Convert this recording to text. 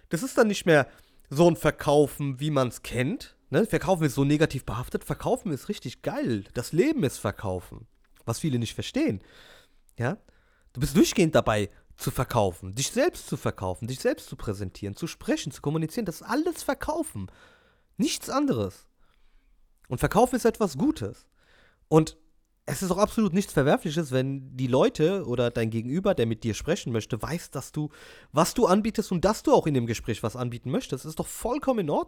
Das ist dann nicht mehr so ein Verkaufen, wie man es kennt. Verkaufen ist so negativ behaftet. Verkaufen ist richtig geil. Das Leben ist Verkaufen. Was viele nicht verstehen. Ja? Du bist durchgehend dabei. Zu verkaufen, dich selbst zu verkaufen, dich selbst zu präsentieren, zu sprechen, zu kommunizieren, das ist alles Verkaufen. Nichts anderes. Und Verkaufen ist etwas Gutes. Und es ist auch absolut nichts Verwerfliches, wenn die Leute oder dein Gegenüber, der mit dir sprechen möchte, weiß, dass du, was du anbietest und dass du auch in dem Gespräch was anbieten möchtest. Das ist doch vollkommen in